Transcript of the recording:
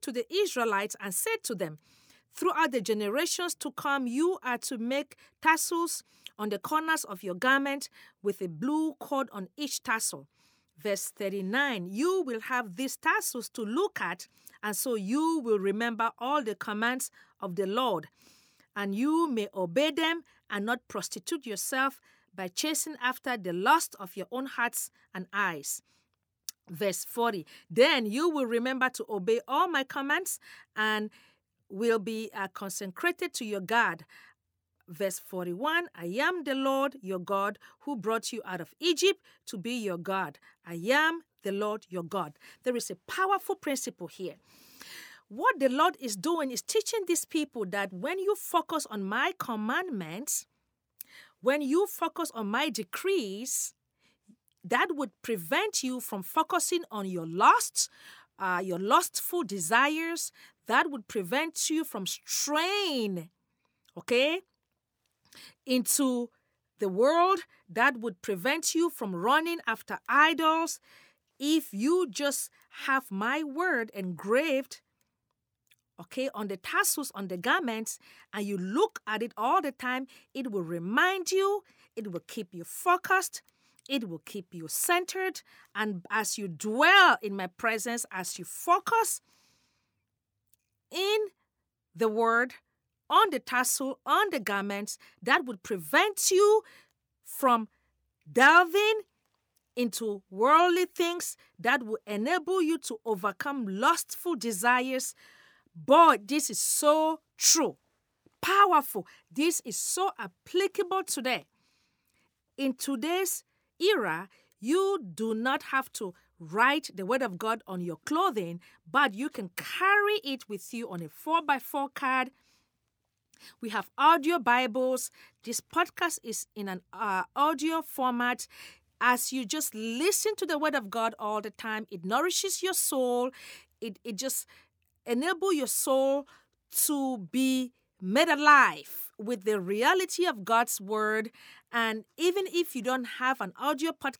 to the Israelites and say to them, Throughout the generations to come, you are to make tassels on the corners of your garment with a blue cord on each tassel. Verse 39 You will have these tassels to look at, and so you will remember all the commands of the Lord, and you may obey them and not prostitute yourself by chasing after the lust of your own hearts and eyes. Verse 40 Then you will remember to obey all my commands and Will be uh, consecrated to your God. Verse 41 I am the Lord your God who brought you out of Egypt to be your God. I am the Lord your God. There is a powerful principle here. What the Lord is doing is teaching these people that when you focus on my commandments, when you focus on my decrees, that would prevent you from focusing on your lusts, uh, your lustful desires that would prevent you from strain okay into the world that would prevent you from running after idols if you just have my word engraved okay on the tassels on the garments and you look at it all the time it will remind you it will keep you focused it will keep you centered and as you dwell in my presence as you focus in the word, on the tassel, on the garments that would prevent you from delving into worldly things that will enable you to overcome lustful desires. but this is so true, powerful this is so applicable today. In today's era, you do not have to, Write the word of God on your clothing, but you can carry it with you on a four x four card. We have audio Bibles. This podcast is in an uh, audio format. As you just listen to the word of God all the time, it nourishes your soul, it, it just enables your soul to be. Made alive with the reality of God's word, and even if you don't have an audio